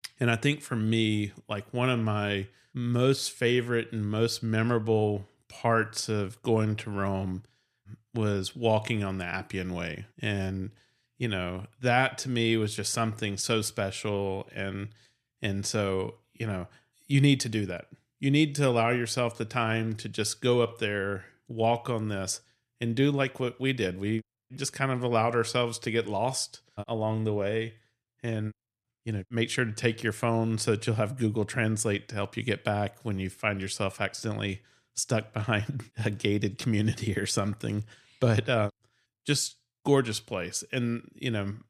and i think for me like one of my most favorite and most memorable parts of going to rome was walking on the Appian Way and you know that to me was just something so special and and so you know you need to do that you need to allow yourself the time to just go up there walk on this and do like what we did we just kind of allowed ourselves to get lost along the way and you know make sure to take your phone so that you'll have Google Translate to help you get back when you find yourself accidentally stuck behind a gated community or something but uh, just gorgeous place and you know